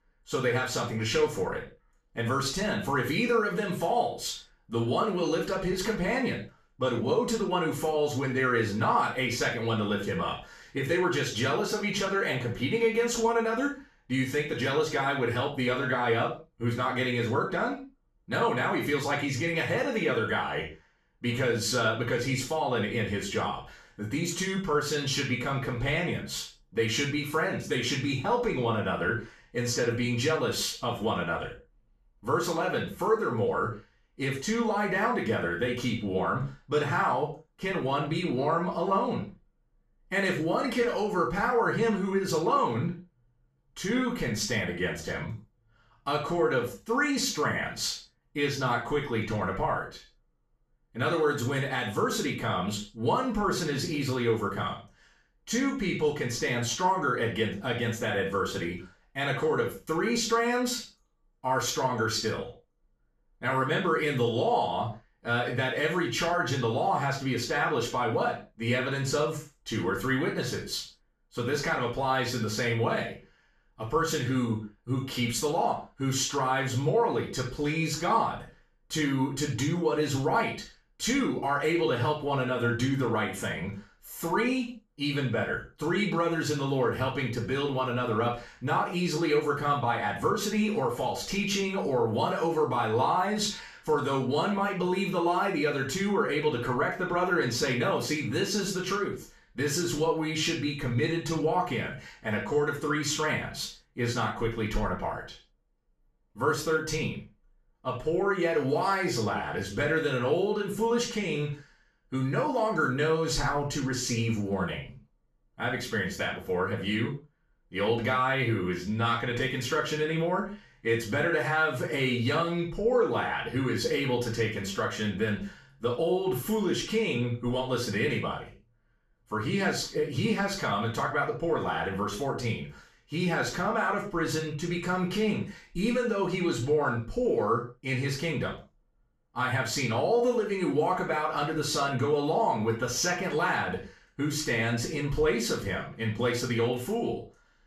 so they have something to show for it and verse 10 for if either of them falls the one will lift up his companion but woe to the one who falls when there is not a second one to lift him up if they were just jealous of each other and competing against one another do you think the jealous guy would help the other guy up Who's not getting his work done? No, now he feels like he's getting ahead of the other guy because uh, because he's fallen in his job. These two persons should become companions. They should be friends. They should be helping one another instead of being jealous of one another. Verse eleven. Furthermore, if two lie down together, they keep warm. But how can one be warm alone? And if one can overpower him who is alone, two can stand against him. A court of three strands is not quickly torn apart. In other words, when adversity comes, one person is easily overcome. Two people can stand stronger against, against that adversity, and a court of three strands are stronger still. Now, remember in the law uh, that every charge in the law has to be established by what? The evidence of two or three witnesses. So this kind of applies in the same way. A person who who keeps the law who strives morally to please god to to do what is right two are able to help one another do the right thing three even better three brothers in the lord helping to build one another up not easily overcome by adversity or false teaching or won over by lies for though one might believe the lie the other two are able to correct the brother and say no see this is the truth this is what we should be committed to walk in and a cord of three strands is not quickly torn apart. Verse 13. A poor yet wise lad is better than an old and foolish king who no longer knows how to receive warning. I've experienced that before, have you? The old guy who is not going to take instruction anymore. It's better to have a young, poor lad who is able to take instruction than the old, foolish king who won't listen to anybody. For he has he has come and talk about the poor lad in verse 14. He has come out of prison to become king, even though he was born poor in his kingdom. I have seen all the living who walk about under the sun go along with the second lad who stands in place of him, in place of the old fool.